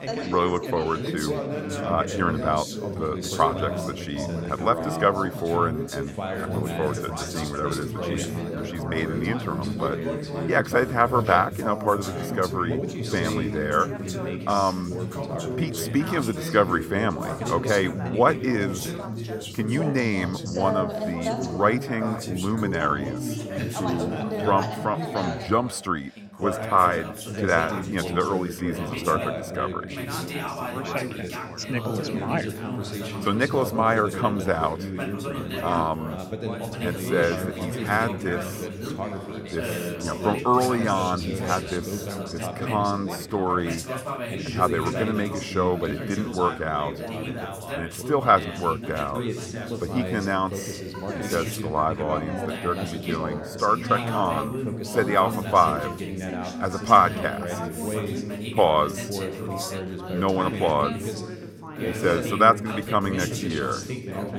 really look forward to uh, hearing about the the projects that she had left discovery for and, and i really look forward to, to seeing whatever it is that she's, you know, she's made in the interim but yeah excited to have her back you know part of the discovery family there um, pete speaking of the discovery family okay what is can you name one of the writing luminaries who from, from, from jump street was tied to that you know to the early seasons of Star Trek Discovery. Of course I can. That's Nicholas Meyer. So Nicholas Meyer comes out um, and says that he's had this this, you know, from early on, he's had this this con story and how they were going to make a show, but it didn't work out, and it still hasn't worked out. but he can announce, he says to the live audience that they're going to be doing Star Trek Con said the Alpha Five. As a podcast, pause. No one applauds. He says, So that's going to be coming next year.